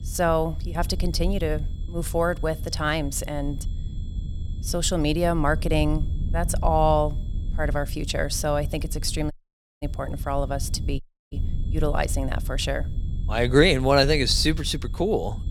So you have to continue to move forward with the times and social media marketing. That's all part of our future. So I think it's extremely important for all of us to be utilizing that for sure. I agree, and what I think is super super cool